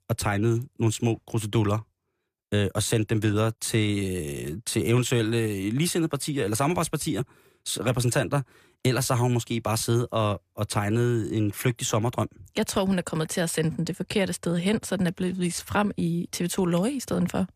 og tegnet nogle små krusiduller øh, og sendt dem videre til, til eventuelle ligesindede partier eller samarbejdspartier, repræsentanter. Ellers så har hun måske bare siddet og, og tegnet en flygtig sommerdrøm. Jeg tror, hun er kommet til at sende den det forkerte sted hen, så den er blevet vist frem i TV2 Løje i stedet for.